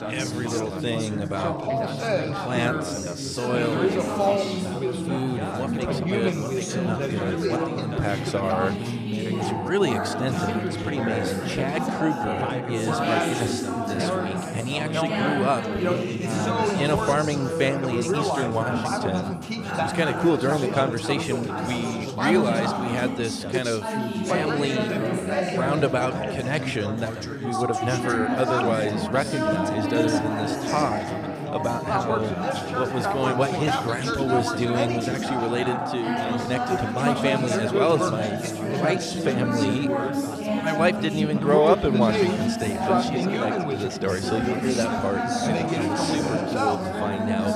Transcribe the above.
every little thing about the plants and the soil and, and the food and what makes it good and what makes it not good and what the impacts are it's really extensive and it's pretty amazing. Chad Kruger is our guest this week, and he actually grew up um, in a farming family in Eastern Washington. It was kind of cool. During the conversation, we realized we had this kind of family roundabout connection that we would have never otherwise recognized other than this talk about how what was going what his grandpa was doing was actually related to you know connected to my family as well as my wife's family my wife didn't even grow up in washington state but she's connected to this story so you'll hear that part and i thought that was super cool to find out